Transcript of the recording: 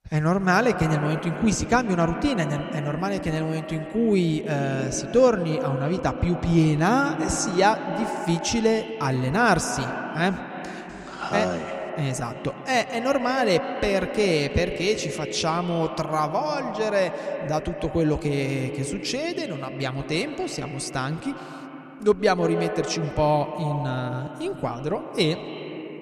È normale che nel momento in cui si cambia una routine, è normale che nel momento in cui eh, si torni a una vita più piena sia difficile allenarsi. eh? eh esatto, è, è normale perché, perché ci facciamo travolgere da tutto quello che, che succede, non abbiamo tempo, siamo stanchi, dobbiamo rimetterci un po' in, in quadro e...